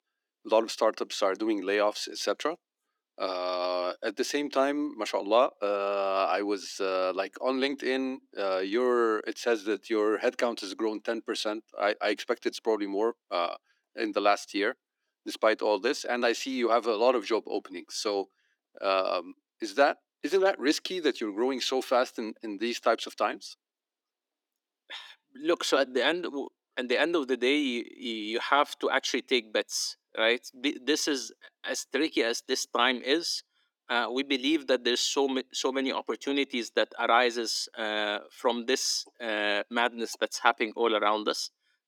lot of startups are doing layoffs, etc. Uh, at the same time, mashallah, uh, I was uh, like on LinkedIn. Uh, it says that your headcount has grown ten percent. I, I expect it's probably more uh, in the last year despite all this and I see you have a lot of job openings. so um, is that isn't that risky that you're growing so fast in in these types of times? Look, so at the end of, at the end of the day you, you have to actually take bets right This is as tricky as this time is. Uh, we believe that there's so ma- so many opportunities that arises uh, from this uh, madness that's happening all around us.